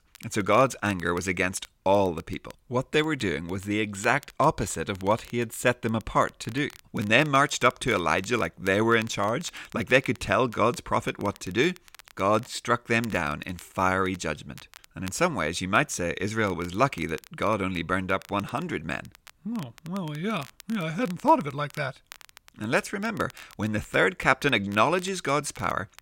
and so god's anger was against all the people what they were doing was the exact opposite of what he had set them apart to do when they marched up to elijah like they were in charge like they could tell god's prophet what to do god struck them down in fiery judgment and in some ways you might say israel was lucky that god only burned up one hundred men. oh well yeah. yeah i hadn't thought of it like that. And let's remember, when the third captain acknowledges God's power,